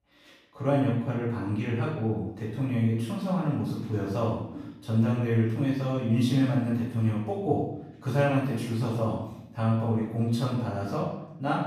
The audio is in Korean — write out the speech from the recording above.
그러한 역할을 방기를 하고 대통령에게 충성하는 모습 보여서 전당대회를 통해서 윤심에 맞는 대통령을 뽑고. 그 사람한테 줄 서서 다음번 우리 공천 받아서 나